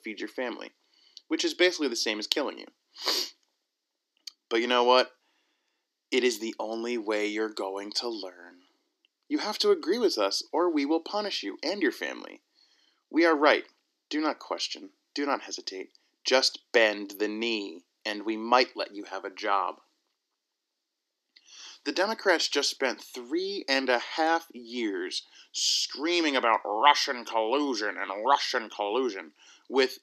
feed your family, which is basically the same as killing you. But you know what? It is the only way you're going to learn. You have to agree with us, or we will punish you and your family. We are right. Do not question. Do not hesitate. Just bend the knee, and we might let you have a job. The Democrats just spent three and a half years screaming about Russian collusion and Russian collusion with